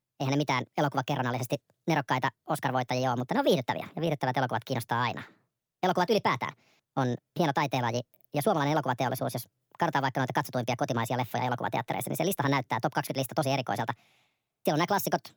Eihän ne mitään elokuvakerronallisesti nerokkaita Oscar-voittajia ole, mutta ne on viihdyttäviä. Ja viihdyttävät elokuvat kiinnostaa aina. Elokuvat ylipäätään on hieno taiteilaji. Ja suomalainen elokuvateollisuus, jos kartaa vaikka noita katsotuimpia kotimaisia leffoja elokuvateattereissa, niin se listahan näyttää, top 20 lista, tosi erikoiselta. Siellä on nämä klassikot